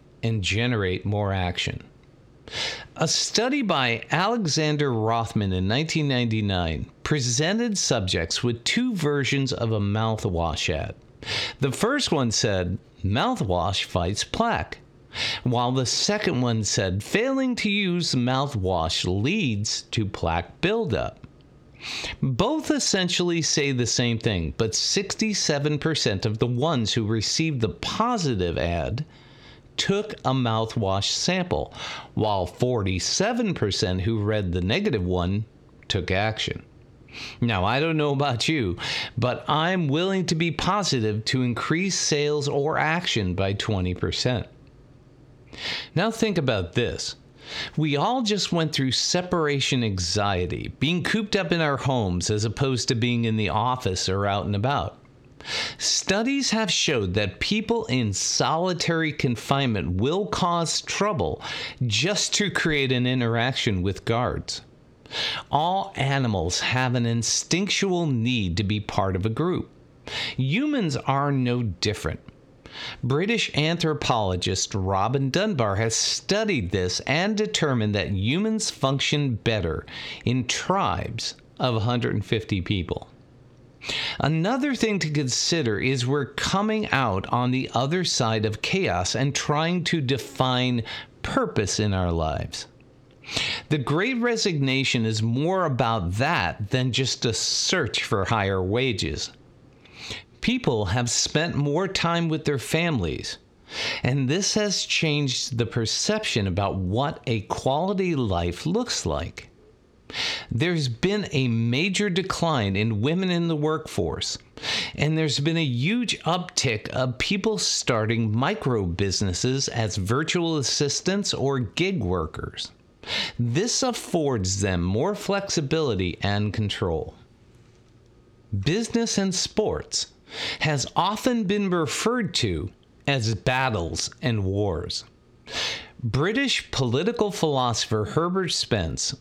and generate more action. A study by Alexander Rothman in 1999. Presented subjects with two versions of a mouthwash ad. The first one said, mouthwash fights plaque, while the second one said, failing to use mouthwash leads to plaque buildup. Both essentially say the same thing, but 67% of the ones who received the positive ad took a mouthwash sample, while 47% who read the negative one took action. Now, I don't know about you, but I'm willing to be positive to increase sales or action by 20%. Now, think about this. We all just went through separation anxiety, being cooped up in our homes as opposed to being in the office or out and about. Studies have showed that people in solitary confinement will cause trouble just to create an interaction with guards. All animals have an instinctual need to be part of a group. Humans are no different. British anthropologist Robin Dunbar has studied this and determined that humans function better in tribes of 150 people. Another thing to consider is we're coming out on the other side of chaos and trying to define purpose in our lives. The great resignation is more about that than just a search for higher wages. People have spent more time with their families, and this has changed the perception about what a quality life looks like. There's been a major decline in women in the workforce, and there's been a huge uptick of people starting micro businesses as virtual assistants or gig workers this affords them more flexibility and control. business and sports has often been referred to as battles and wars. british political philosopher herbert spence